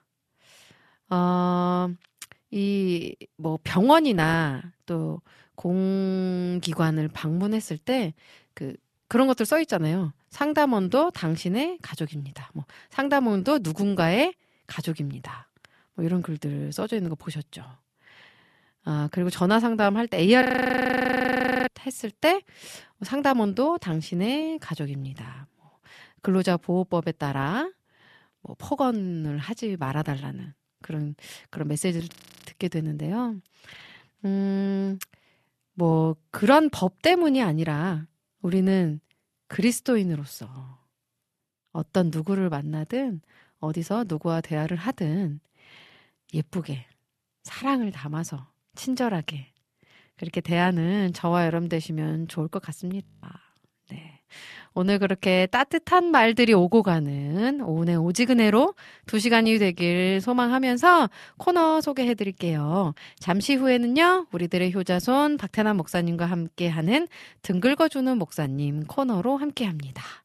어~ 이~ 뭐 병원이나 또 공기관을 방문했을 때 그~ 그런 것들 써 있잖아요 상담원도 당신의 가족입니다 뭐 상담원도 누군가의 가족입니다 뭐 이런 글들 써져있는 거 보셨죠? 아, 그리고 전화 상담할 때, ARS로 했을 때, 상담원도 당신의 가족입니다. 근로자 보호법에 따라, 뭐, 폭언을 하지 말아달라는 그런, 그런 메시지들도 듣게 되는데요. 음, 뭐, 그런 법 때문이 아니라, 우리는 그리스도인으로서, 어떤 누구를 만나든, 어디서 누구와 대화를 하든, 예쁘게, 사랑을 담아서, 친절하게 그렇게 대하는 저와 여러분 되시면 좋을 것 같습니다. 네 오늘 그렇게 따뜻한 말들이 오고 가는 오늘의 오지근해로 2 시간 이 되길 소망하면서 코너 소개해드릴게요. 잠시 후에는요 우리들의 효자손 박태남 목사님과 함께하는 등글거주는 목사님 코너로 함께합니다.